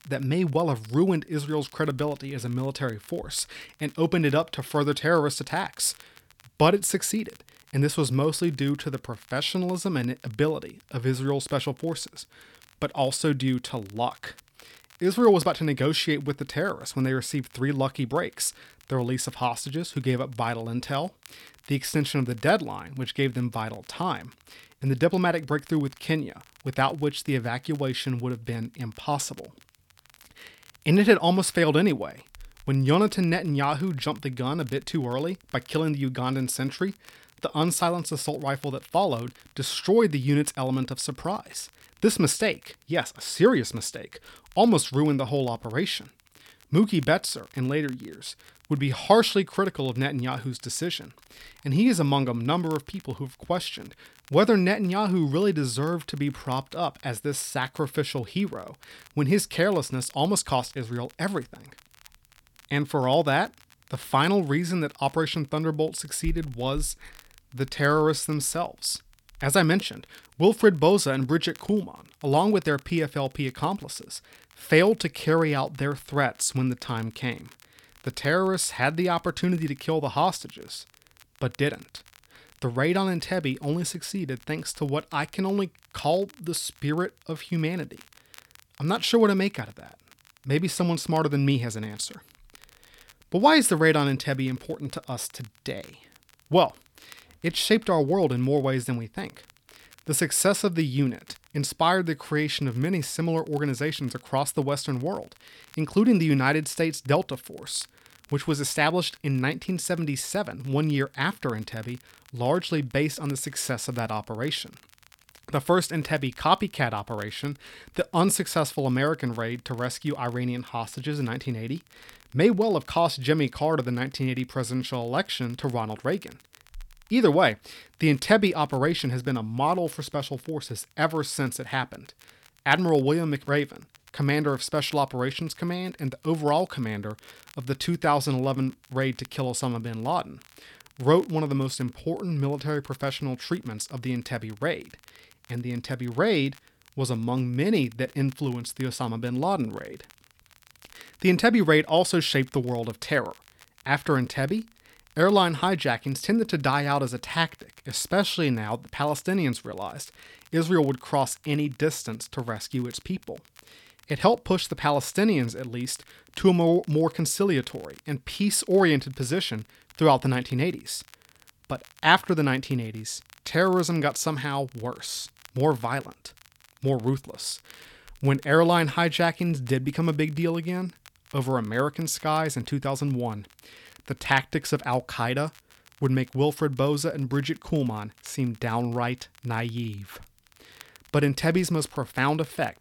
that may well have ruined Israel's credibility as a military force and opened it up to further terrorist attacks. But it succeeded, and this was mostly due to the professionalism and ability of Israel's special forces, but also due to luck. Israel was about to negotiate with the terrorists when they received three lucky breaks the release of hostages who gave up vital intel. The extension of the deadline, which gave them vital time, and the diplomatic breakthrough with Kenya, without which the evacuation would have been impossible. And it had almost failed anyway. When Yonatan Netanyahu jumped the gun a bit too early by killing the Ugandan sentry, the unsilenced assault rifle that followed destroyed the unit's element of surprise. This mistake, yes, a serious mistake, almost ruined the whole operation. Muki Betzer, in later years, would be harshly critical of Netanyahu's decision. And he is among a number of people who have questioned whether Netanyahu really deserved to be propped up as this sacrificial hero when his carelessness almost cost Israel everything. And for all that, the final reason that Operation Thunderbolt succeeded was the terrorists themselves. As I mentioned, Wilfred Boza and Bridget Kuhlman, along with their PFLP accomplices, failed to carry out their threats when the time came. The terrorists had the opportunity to kill the hostages but didn't. The raid on Entebbe only succeeded thanks to what I can only call the spirit of humanity. I'm not sure what to make out of that. Maybe someone smarter than me has an answer. But why is the raid on Entebbe important to us today? Well, it shaped our world in more ways than we think. The success of the unit inspired the creation of many similar organizations across the Western world, including the United States Delta Force, which was established in 1977, one year after Entebbe, largely based on the success of that operation. The first Entebbe copycat operation, the unsuccessful American raid to rescue Iranian hostages in 1980, may well have cost Jimmy Carter the 1980 presidential election to Ronald Reagan. Either way, the Entebbe operation has been a model for special forces ever since it happened. Admiral William McRaven, commander of Special Operations Command and the overall commander of the 2011 raid to kill Osama bin Laden, wrote one of the most important military professional treatments of the Entebbe raid, and the Entebbe raid was among many that influenced the Osama bin Laden raid. The Entebbe raid also shaped the world of terror. After Entebbe, Airline hijackings tended to die out as a tactic, especially now that the Palestinians realized Israel would cross any distance to rescue its people. It helped push the Palestinians, at least, to a more conciliatory and peace oriented position throughout the 1980s. But after the 1980s, terrorism got somehow worse, more violent, more ruthless. When airline hijackings did become a big deal again, over American skies in 2001, the tactics of Al-Qaeda would make Wilfred Boza and Bridget Kuhlman seem downright naive. But Entebbe's most profound